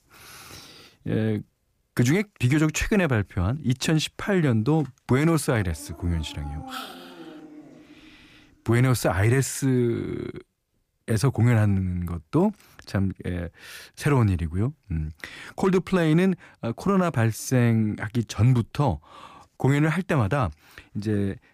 그 중에 비교적 최근에 발표한 2018년도 부에노스아이레스 공연 실황이요. 에 웨루노스 아이레스에서 공연하는 것도 참 예, 새로운 일이고요. 콜드플레이는 음. 코로나 발생하기 전부터 공연을 할 때마다 이제